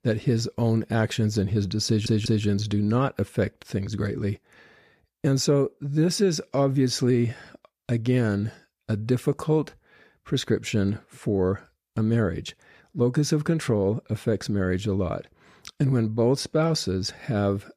that his own actions and his decisions do not affect things greatly. And so, this is obviously again a difficult prescription for a marriage. Locus of control affects marriage a lot. And when both spouses have